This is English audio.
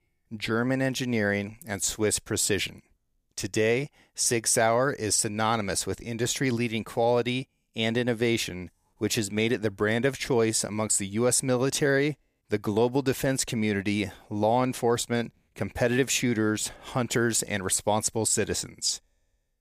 German engineering, and Swiss precision. Today, Sig Sauer is synonymous with industry leading quality and innovation. Which has made it the brand of choice amongst the U.S. military, the global defense community, law enforcement, competitive shooters, hunters, and responsible citizens.